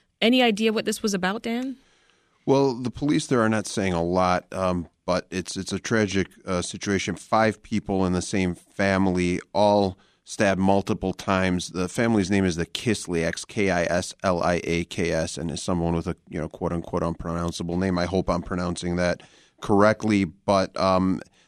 Any idea what this was about, Dan? Well, the police there are not saying a lot, um, but it's it's a tragic uh, situation. Five people in the same family all stabbed multiple times. The family's name is the Kislyaks, K-I-S-L-I-A-K-S, and is someone with a you know quote unquote unpronounceable name. I hope I'm pronouncing that correctly. But um,